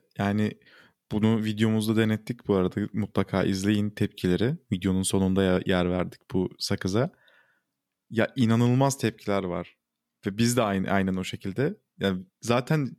yani bunu videomuzda denettik bu arada mutlaka izleyin tepkileri. Videonun sonunda yer verdik bu sakıza. Ya inanılmaz tepkiler var. Ve biz de aynı, aynen o şekilde. Yani zaten